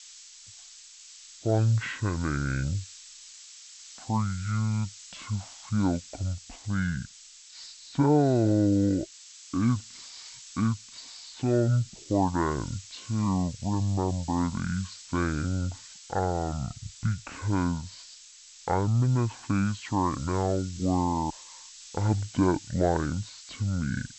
functioning for you to feel complete. So, it's it's so important to remember these things um because I'm in a phase right now where I have deadlines to meet